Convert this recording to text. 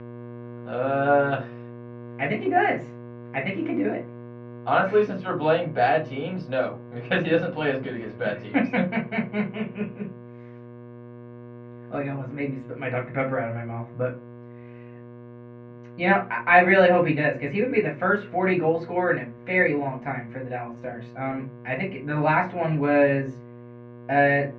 i think he does i think he could do it honestly since we're playing bad teams no because he doesn't play as good against bad teams oh well, he almost made me spit my dr pepper out of my mouth but you know, I really hope he does because he would be the first forty goal scorer in a very long time for the Dallas Stars. Um, I think the last one was